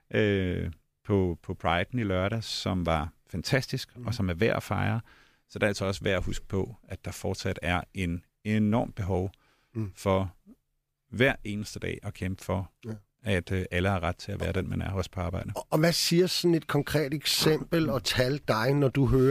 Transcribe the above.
øh, på Brighton på i lørdag, som var fantastisk, mm. og som er værd at fejre, så det er det altså også værd at huske på, at der fortsat er en enorm behov mm. for hver eneste dag at kæmpe for, ja. at øh, alle har ret til at være okay. den, man er, hos på arbejde. Og hvad siger sådan et konkret eksempel mm. og tal dig, når du